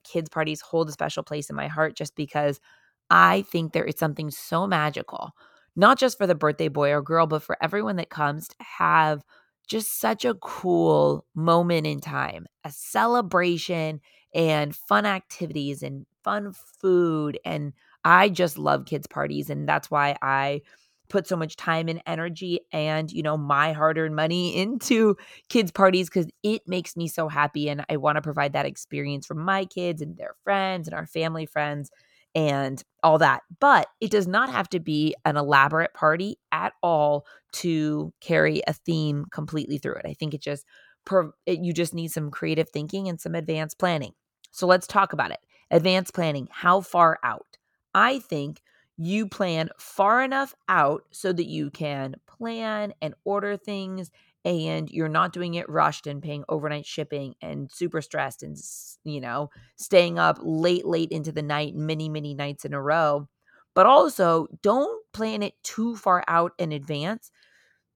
kids' parties hold a special place in my heart just because I think there is something so magical, not just for the birthday boy or girl, but for everyone that comes to have just such a cool moment in time, a celebration and fun activities and fun food. And I just love kids' parties. And that's why I put so much time and energy and you know my hard-earned money into kids parties because it makes me so happy and I want to provide that experience for my kids and their friends and our family friends and all that but it does not have to be an elaborate party at all to carry a theme completely through it I think it just you just need some creative thinking and some advanced planning so let's talk about it advanced planning how far out I think, you plan far enough out so that you can plan and order things and you're not doing it rushed and paying overnight shipping and super stressed and you know staying up late late into the night many many nights in a row but also don't plan it too far out in advance